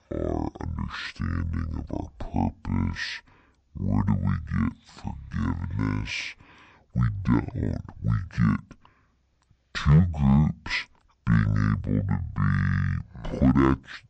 our understanding of our purpose? Where do we get forgiveness? We don't. We get. Two groups being able to be put at